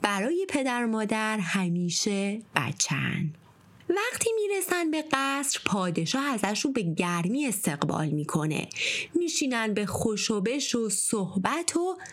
برای پدر مادر همیشه بچه وقتی میرسن به قصر پادشاه ازشون به گرمی استقبال میکنه. میشینن به خوشوبش و صحبت و